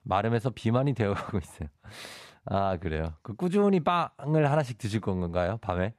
마름에서 비만이 되어가고 있어요. 아, 그래요. 그 꾸준히 빵을 하나씩 드실 건가요, 밤에?